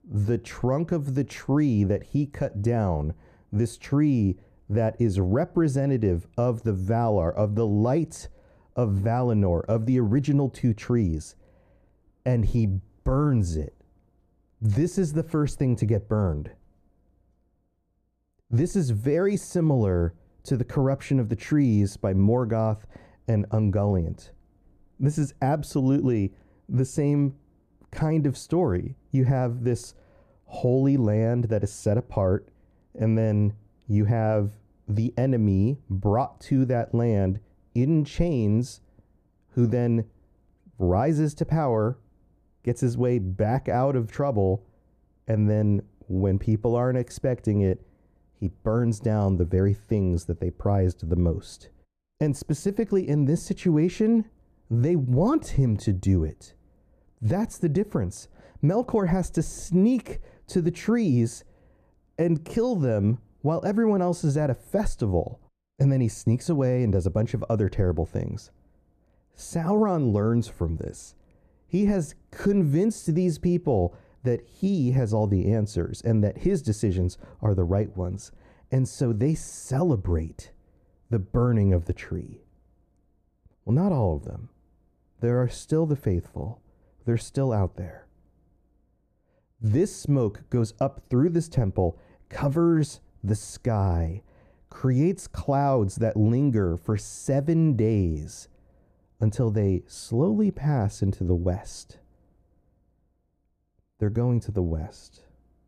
the trunk of the tree that he cut down, this tree that is representative of the Valar, of the light of Valinor, of the original two trees, and he burns it. This is the first thing to get burned. This is very similar to the corruption of the trees by Morgoth ungulliant this is absolutely the same kind of story you have this holy land that is set apart and then you have the enemy brought to that land in chains who then rises to power gets his way back out of trouble and then when people aren't expecting it he burns down the very things that they prized the most and specifically in this situation, they want him to do it. That's the difference. Melkor has to sneak to the trees and kill them while everyone else is at a festival. And then he sneaks away and does a bunch of other terrible things. Sauron learns from this. He has convinced these people that he has all the answers and that his decisions are the right ones. And so they celebrate. The burning of the tree. Well, not all of them. There are still the faithful, they're still out there. This smoke goes up through this temple, covers the sky, creates clouds that linger for seven days until they slowly pass into the west. They're going to the west.